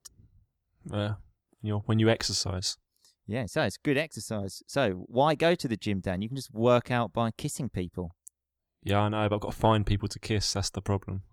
uh you know, when you exercise? Yeah, so it's good exercise. So, why go to the gym, Dan? You can just work out by kissing people. Yeah, I know, but I've got to find people to kiss. That's the problem.